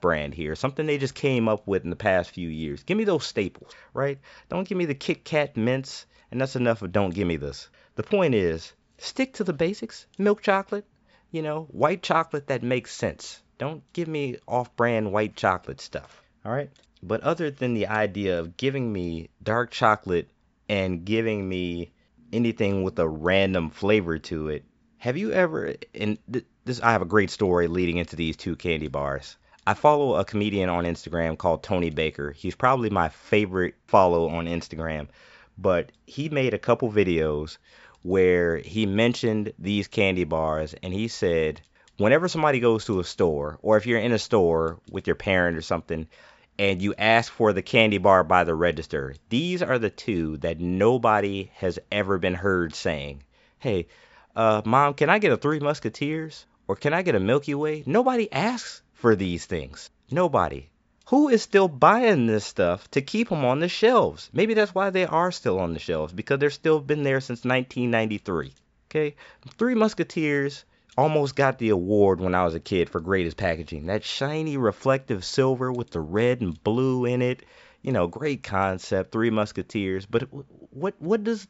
brand here, something they just came up with in the past few years. Give me those staples, right? Don't give me the Kit Kat mints and that's enough of don't give me this. The point is, stick to the basics, milk chocolate, you know, white chocolate that makes sense. Don't give me off brand white chocolate stuff. All right? But other than the idea of giving me dark chocolate and giving me anything with a random flavor to it, have you ever in this, i have a great story leading into these two candy bars. i follow a comedian on instagram called tony baker. he's probably my favorite follow on instagram. but he made a couple videos where he mentioned these candy bars and he said whenever somebody goes to a store or if you're in a store with your parent or something and you ask for the candy bar by the register, these are the two that nobody has ever been heard saying, hey, uh, mom, can i get a three musketeers? Or can I get a Milky Way? Nobody asks for these things. Nobody. Who is still buying this stuff to keep them on the shelves? Maybe that's why they are still on the shelves because they've still been there since 1993. Okay, Three Musketeers almost got the award when I was a kid for greatest packaging. That shiny, reflective silver with the red and blue in it. You know, great concept, Three Musketeers. But what? What does